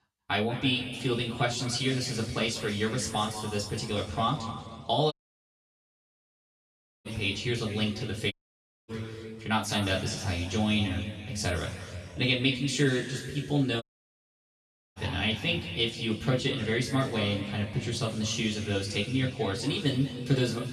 i won't be fielding questions here this is a place for your response to this particular prompt all other facebook page here's a link to the facebook group if you're not signed up this is how you join or etc and again, making sure just people know happen. And I think if you approach it in a very smart way and kind of put yourself in the shoes of those taking your course, and even for those